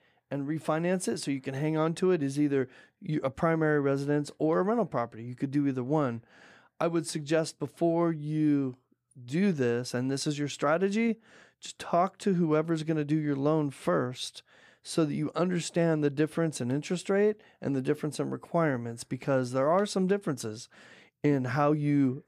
and refinance it so you can hang on to it. Is either a primary residence or a rental property. You could do either one. I would suggest before you do this and this is your strategy to talk to whoever's going to do your loan first so that you understand the difference in interest rate and the difference in requirements because there are some differences in how you